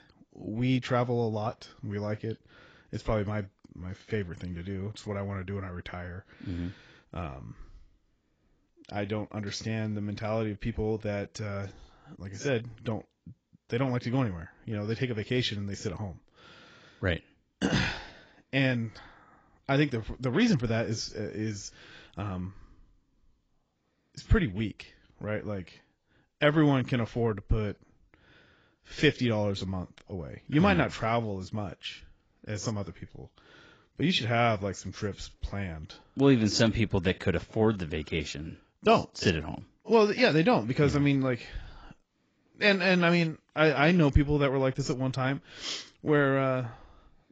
we travel a lot we like it it's probably my my favorite thing to do, it's what I wanna do when I retire mm-hmm. um, I don't understand the mentality of people that uh like i said don't they don't like to go anywhere. you know they take a vacation and they sit at home right and i think the- the reason for that is is um it's pretty weak, right like everyone can afford to put fifty dollars a month away. You mm-hmm. might not travel as much as some other people but you should have like some trips planned well even some people that could afford the vacation don't s- sit at home well th- yeah they don't because yeah. i mean like and and i mean i i know people that were like this at one time where uh,